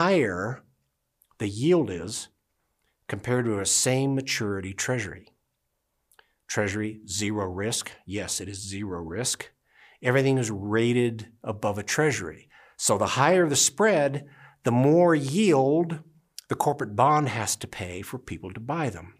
the yield is compared to a same maturity treasury. Treasury, zero risk. Yes, it is zero risk. Everything is rated above a treasury. So the higher the spread, the more yield the corporate bond has to pay for people to buy them.